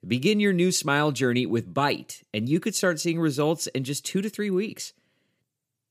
Begin your new smile journey with Bite, and you could start seeing results in just two to three weeks.